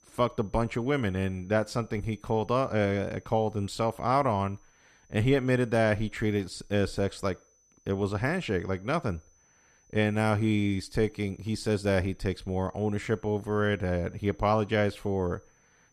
fucked a bunch of women and that's something he called uh called himself out on and he admitted that he treated uh, sex like it was a handshake, like nothing. And now he's taking he says that he takes more ownership over it and he apologized for